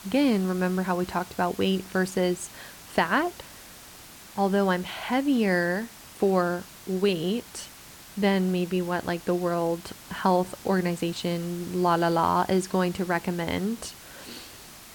again remember how we talked about weight versus fat although i'm heavier for weight than maybe what like the world health organization la la la is going to recommend